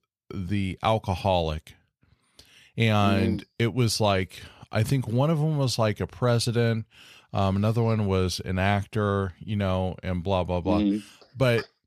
the alcoholic and mm. it was like I think one of them was like a president. Um, another one was an actor, you know, and blah, blah, blah. Mm-hmm. But,